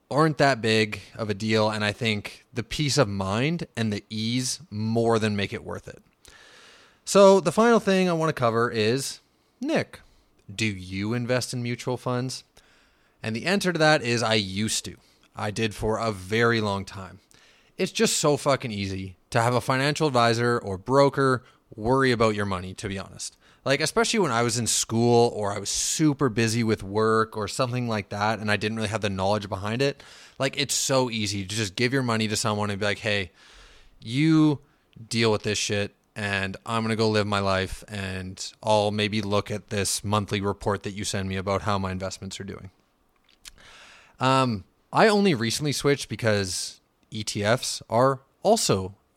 aren't that big of a deal and i think the peace of mind and the ease more than make it worth it so the final thing i want to cover is nick do you invest in mutual funds? And the answer to that is I used to. I did for a very long time. It's just so fucking easy to have a financial advisor or broker worry about your money, to be honest. Like, especially when I was in school or I was super busy with work or something like that, and I didn't really have the knowledge behind it. Like, it's so easy to just give your money to someone and be like, hey, you deal with this shit. And I'm gonna go live my life, and I'll maybe look at this monthly report that you send me about how my investments are doing. Um, I only recently switched because ETFs are also